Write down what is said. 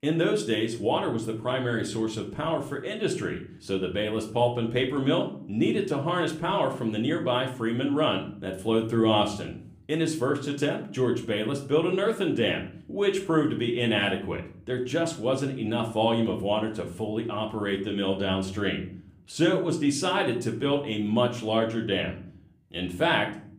In those days, water was the primary source of power for industry, so the Bayless Pulp and Paper Mill needed to harness power from the nearby Freeman Run that flowed through Austin. In his first attempt, George Bayless built an earthen dam, which proved to be inadequate. There just wasn't enough volume of water to fully operate the mill downstream, so it was decided to build a much larger dam. In fact,